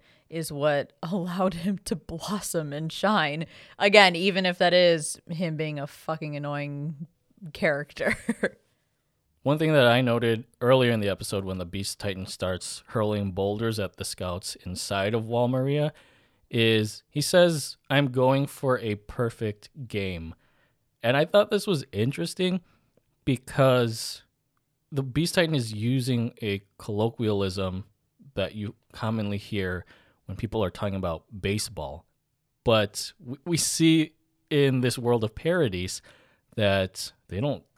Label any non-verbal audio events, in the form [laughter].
is what allowed him to blossom and shine again even if that is him being a fucking annoying character [laughs] One thing that I noted earlier in the episode when the Beast Titan starts hurling boulders at the scouts inside of Wall Maria is he says I'm going for a perfect game. And I thought this was interesting because the Beast Titan is using a colloquialism that you commonly hear when people are talking about baseball. But we see in this world of parodies that they don't